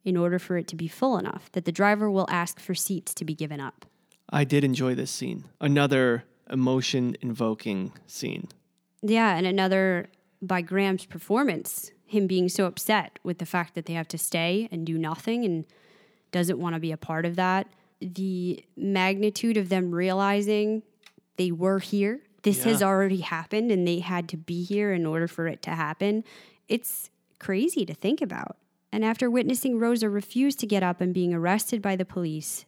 in order for it to be full enough that the driver will ask for seats to be given up. I did enjoy this scene. Another emotion invoking scene. Yeah, and another by Graham's performance, him being so upset with the fact that they have to stay and do nothing and doesn't want to be a part of that. The magnitude of them realizing they were here. This yeah. has already happened, and they had to be here in order for it to happen. It's crazy to think about. And after witnessing Rosa refuse to get up and being arrested by the police,